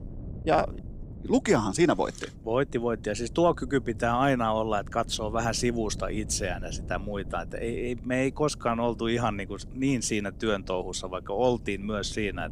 Ja Lukiahan siinä voitti. Voitti, voitti ja siis tuo kyky pitää aina olla, että katsoo vähän sivusta itseään ja sitä muita, että ei, me ei koskaan oltu ihan niin, kuin niin siinä työn touhussa, vaikka oltiin myös siinä,